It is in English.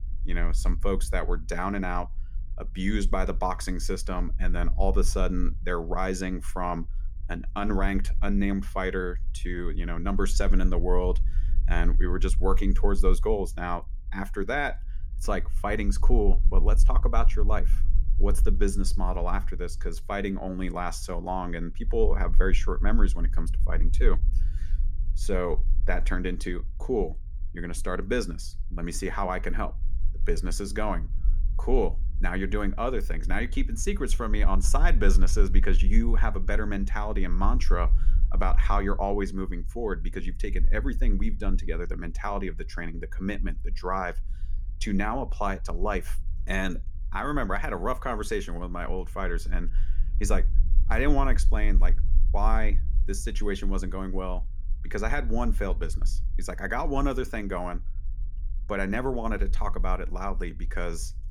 you know, some folks that were down and out, abused by the boxing system, and then all of a sudden they're rising from an unranked unnamed fighter to you know number 7 in the world and we were just working towards those goals now after that it's like fighting's cool but let's talk about your life what's the business model after this cuz fighting only lasts so long and people have very short memories when it comes to fighting too so that turned into cool you're going to start a business let me see how i can help the business is going cool now you're doing other things now you're keeping secrets from me on side businesses because you have a better mentality and mantra about how you're always moving forward because you've taken everything we've done together the mentality of the training the commitment the drive to now apply it to life and i remember i had a rough conversation with my old fighters and he's like i didn't want to explain like why this situation wasn't going well because i had one failed business he's like i got one other thing going but i never wanted to talk about it loudly because